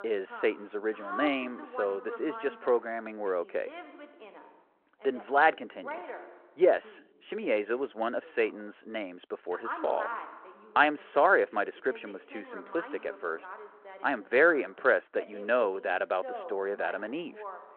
is Satan's original name. So this is just programming. We're okay. Then Vlad continues Yes, Shimieza was one of Satan's names before his fall. I am sorry if my description was too simplistic at first. I am very impressed that you know that about the story of Adam and Eve.